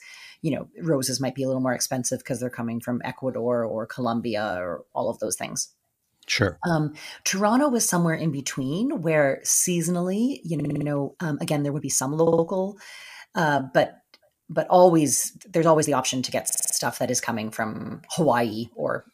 you know roses might be a little more expensive because they're coming from Ecuador or Colombia or all of those things sure um toronto was somewhere in between where seasonally you know um, again there would be some local uh but but always there's always the option to get stuff that is coming from Hawaii or